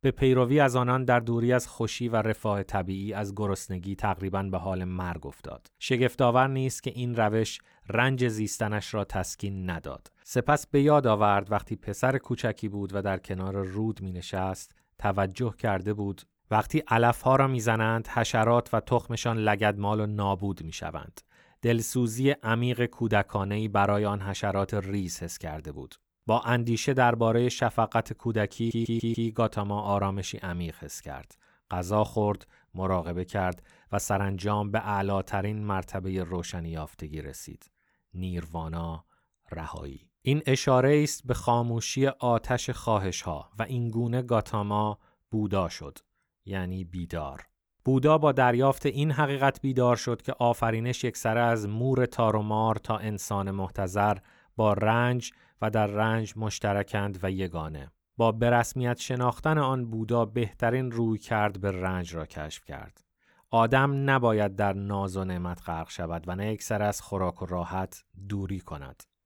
به پیروی از آنان در دوری از خوشی و رفاه طبیعی از گرسنگی تقریبا به حال مرگ افتاد شگفتآور نیست که این روش رنج زیستنش را تسکین نداد سپس به یاد آورد وقتی پسر کوچکی بود و در کنار رود مینشست توجه کرده بود وقتی علفها را میزنند حشرات و تخمشان لگدمال و نابود می‌شوند. دلسوزی عمیق کودکانه برای آن حشرات ریز حس کرده بود با اندیشه درباره شفقت کودکی گاتاما آرامشی عمیق حس کرد غذا خورد مراقبه کرد و سرانجام به اعلاترین مرتبه روشنی یافتگی رسید نیروانا رهایی این اشاره است به خاموشی آتش خواهش ها و اینگونه گاتاما بودا شد یعنی بیدار بودا با دریافت این حقیقت بیدار شد که آفرینش یک سر از مور تار و مار تا انسان محتظر با رنج و در رنج مشترکند و یگانه. با برسمیت شناختن آن بودا بهترین روی کرد به رنج را کشف کرد. آدم نباید در ناز و نعمت غرق شود و نه یک سر از خوراک و راحت دوری کند.